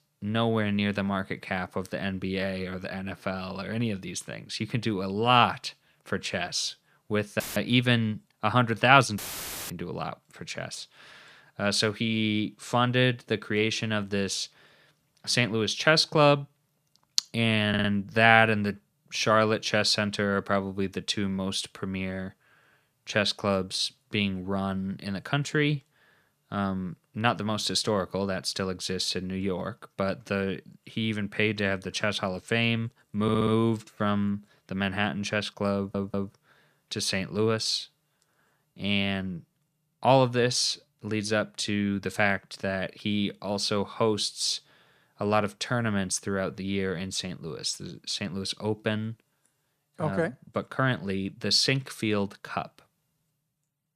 nowhere near the market cap of the nba or the nfl or any of these things you can do a lot for chess with uh, even a hundred thousand can do a lot for chess uh, so he funded the creation of this st louis chess club and that and the charlotte chess center are probably the two most premier chess clubs being run in the country um, not the most historical that still exists in New York but the he even paid to have the Chess Hall of Fame moved from the Manhattan Chess Club to St. Louis and all of this leads up to the fact that he also hosts a lot of tournaments throughout the year in St. Louis the St. Louis Open okay uh, but currently the Sinkfield Cup